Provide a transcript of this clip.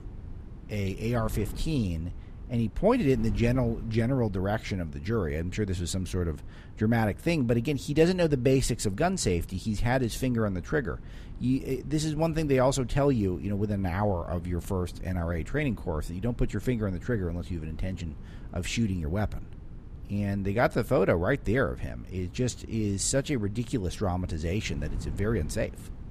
a ar 15 and he pointed it in the general general direction of the jury i'm sure this was some sort of dramatic thing but again he doesn't know the basics of gun safety he's had his finger on the trigger you, it, this is one thing they also tell you you know within an hour of your first nra training course that you don't put your finger on the trigger unless you have an intention of shooting your weapon and they got the photo right there of him it just is such a ridiculous dramatization that it's very unsafe